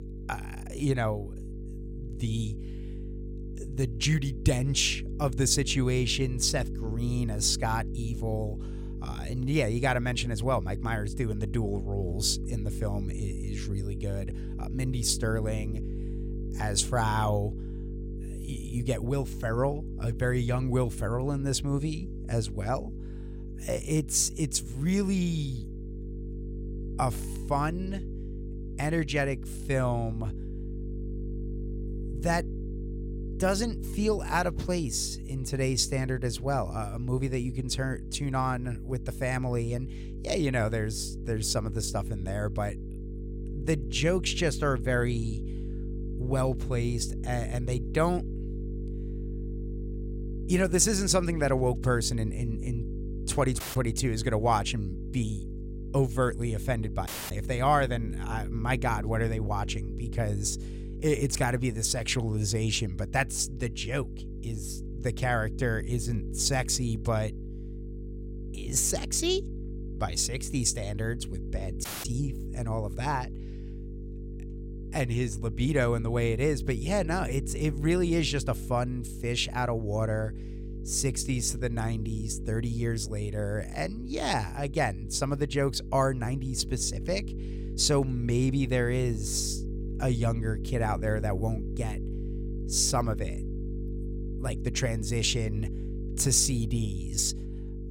uh, you know the the judy dench of the situation seth green as scott evil uh, and yeah you got to mention as well mike myers doing the dual roles in the film is, is really good uh, mindy sterling as frau you get will ferrell a very young will ferrell in this movie as well it's it's really a fun energetic film that doesn't feel out of place in today's standard as well uh, a movie that you can turn, tune on with the family and yeah you know there's there's some of the stuff in there but the jokes just are very well placed and, and they don't you know this isn't something that a woke person in, in, in 2022 is going to watch and be overtly offended by. If they are then uh, my god what are they watching because it's got to be the sexualization but that's the joke is the character isn't sexy but is sexy by 60 standards with bad teeth and all of that and his libido and the way it is but yeah no it's it really is just a fun fish out of water 60s to the 90s, 30 years later. And yeah, again, some of the jokes are 90s specific. So maybe there is a younger kid out there that won't get some of it. Like the transition to CDs.